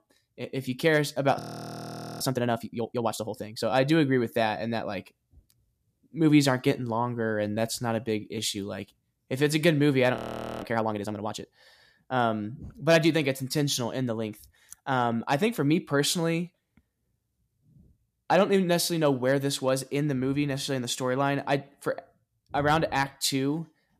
If you care about something enough, you'll, you'll watch the whole thing. So I do agree with that and that like movies aren't getting longer and that's not a big issue. Like if it's a good movie, I don't care how long it is. I'm going to watch it. Um, but I do think it's intentional in the length. Um, I think for me personally, I don't even necessarily know where this was in the movie, necessarily in the storyline. I, for around act two,